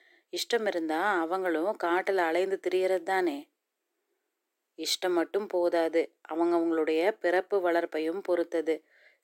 இஷ்டம் இருந்தால் அவங்களும் காட்டில் அலைந்து திரியறது தானே இஷ்டம் மட்டும் போதாது அவங்கவுங்களுடைய பிறப்பு வளர்ப்பையும் பொறுத்தது